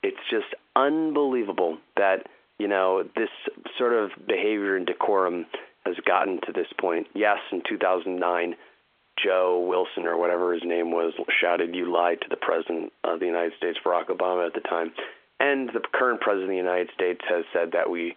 It's just unbelievable that you know this sort of behavior and decorum has gotten to this point, yes, in two thousand nine. Joe Wilson or whatever his name was shouted, you lied to the president of the United States, Barack Obama at the time. And the current president of the United States has said that we,